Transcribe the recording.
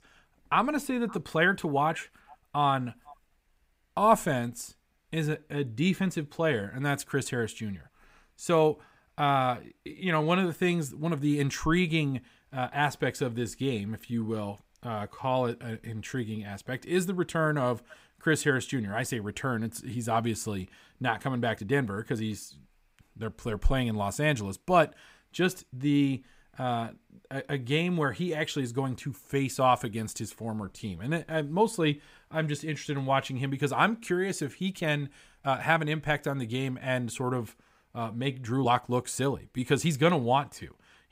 I'm going to say that the player to watch on offense is a, a defensive player and that's Chris Harris jr. So uh, you know, one of the things, one of the intriguing uh, aspects of this game, if you will uh, call it an intriguing aspect is the return of Chris Harris jr. I say return. It's, he's obviously not coming back to Denver cause he's, they're playing in los angeles but just the uh, a game where he actually is going to face off against his former team and, and mostly i'm just interested in watching him because i'm curious if he can uh, have an impact on the game and sort of uh, make drew lock look silly because he's going to want to